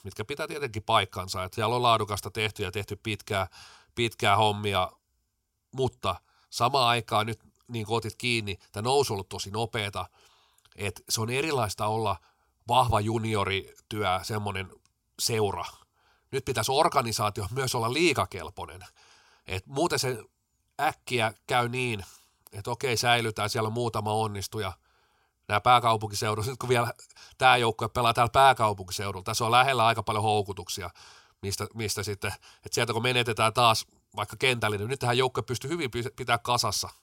mitkä pitää tietenkin paikkansa. Et siellä on laadukasta tehty ja tehty pitkää, pitkää hommia, mutta samaan aikaan nyt niin kotit kiinni, että nousu on ollut tosi nopeata, että se on erilaista olla vahva juniorityö, semmoinen seura, nyt pitäisi organisaatio myös olla liikakelpoinen. Et muuten se äkkiä käy niin, että okei säilytää siellä on muutama onnistuja. Nämä pääkaupunkiseudut, nyt kun vielä tämä joukko pelaa täällä pääkaupunkiseudulla, tässä on lähellä aika paljon houkutuksia, mistä, mistä sitten, että sieltä kun menetetään taas vaikka kentällinen, niin nyt tähän joukko pystyy hyvin pitää kasassa,